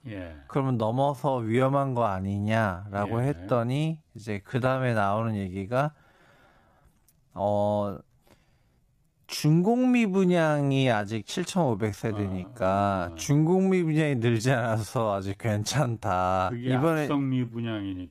예. 그러면 넘어서 위험한 거 아니냐라고 예. 했더니, 이제 그 다음에 나오는 얘기가, 어, 중공미분양이 아직 7,500세대니까, 어, 어, 어. 중공미분양이 늘지 않아서 아직 괜찮다.